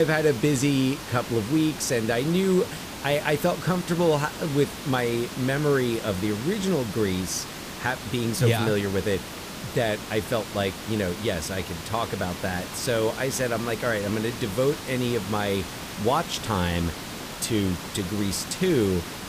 had a busy couple of weeks and I knew I I felt comfortable ha- with my memory of the original Grease ha- being so yeah. familiar with it that i felt like you know yes i could talk about that so i said i'm like all right i'm going to devote any of my watch time to to grease 2